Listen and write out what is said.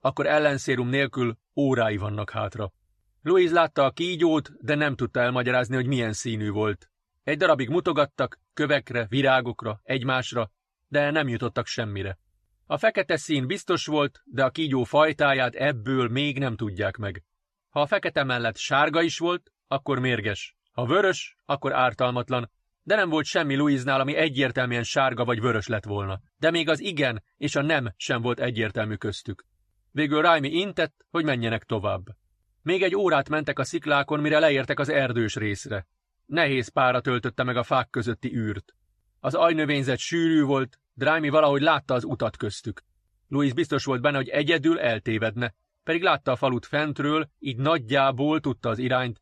akkor ellenszérum nélkül órái vannak hátra. Louis látta a kígyót, de nem tudta elmagyarázni, hogy milyen színű volt. Egy darabig mutogattak, kövekre, virágokra, egymásra, de nem jutottak semmire. A fekete szín biztos volt, de a kígyó fajtáját ebből még nem tudják meg. Ha a fekete mellett sárga is volt, akkor mérges. Ha vörös, akkor ártalmatlan. De nem volt semmi louise ami egyértelműen sárga vagy vörös lett volna. De még az igen és a nem sem volt egyértelmű köztük. Végül Rájmi intett, hogy menjenek tovább. Még egy órát mentek a sziklákon, mire leértek az erdős részre. Nehéz pára töltötte meg a fák közötti űrt. Az ajnövényzet sűrű volt, de Raimi valahogy látta az utat köztük. Louis biztos volt benne, hogy egyedül eltévedne, pedig látta a falut fentről, így nagyjából tudta az irányt,